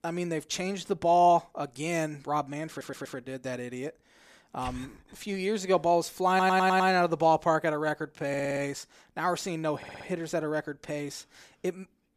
I mean, they've changed the ball again. Rob Manfred did that idiot um, a few years ago. ball was flying out of the ballpark at a record pace. Now we're seeing no hitters at a record pace. It